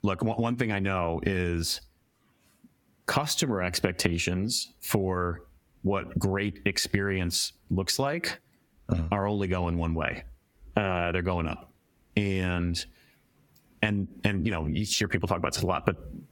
look, w- one thing I know is customer expectations for what great experience looks like uh-huh. are only going one way. Uh, they're going up and, and, and you know you hear people talk about this a lot but